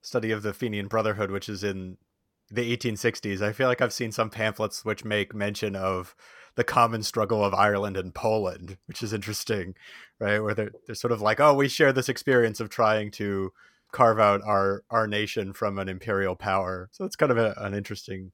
study of the Fenian Brotherhood, which is in the 1860s, I feel like I've seen some pamphlets which make mention of the common struggle of Ireland and Poland, which is interesting, right? Where they're, they're sort of like, oh, we share this experience of trying to Carve out our our nation from an imperial power. So it's kind of a, an interesting